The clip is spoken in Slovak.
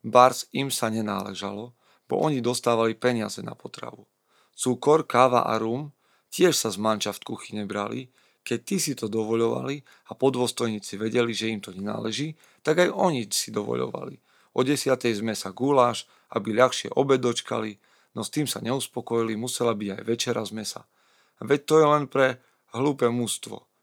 bars im sa nenáležalo, bo oni dostávali peniaze na potravu. Cukor, káva a rum tiež sa z manča v kuchyne brali, keď ti si to dovoľovali a podvostojníci vedeli, že im to nenáleží, tak aj oni si dovoľovali. O desiatej sme sa guláš, aby ľahšie obed dočkali, no s tým sa neuspokojili, musela by aj večera z mesa. Veď to je len pre hlúpe mústvo.